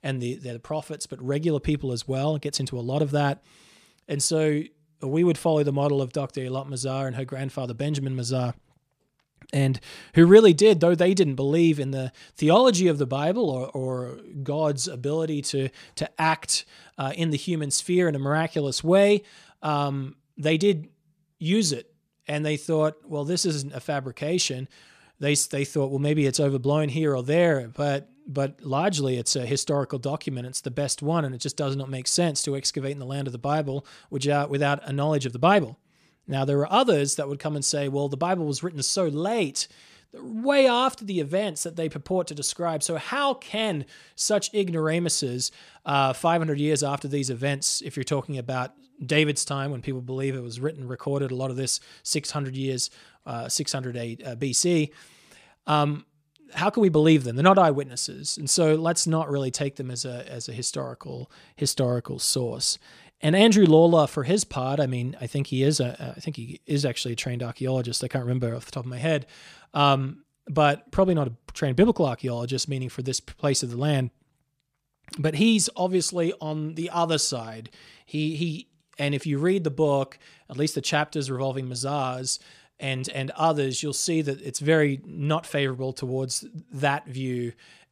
and the, the prophets, but regular people as well. It gets into a lot of that. And so, we would follow the model of Dr. Elot Mazar and her grandfather Benjamin Mazar and who really did, though they didn't believe in the theology of the Bible or, or God's ability to, to act uh, in the human sphere in a miraculous way, um, they did use it. And they thought, well, this isn't a fabrication. They, they thought, well, maybe it's overblown here or there, but, but largely it's a historical document. It's the best one. And it just does not make sense to excavate in the land of the Bible without a knowledge of the Bible. Now, there are others that would come and say, well, the Bible was written so late, way after the events that they purport to describe. So, how can such ignoramuses, uh, 500 years after these events, if you're talking about David's time when people believe it was written, recorded a lot of this 600 years, uh, 608 uh, BC, um, how can we believe them? They're not eyewitnesses. And so, let's not really take them as a, as a historical historical source. And Andrew Lawler, for his part, I mean, I think he is a, I think he is actually a trained archaeologist. I can't remember off the top of my head. Um, but probably not a trained biblical archaeologist, meaning for this place of the land. But he's obviously on the other side. He he and if you read the book, at least the chapters revolving Mazars and and others, you'll see that it's very not favorable towards that view.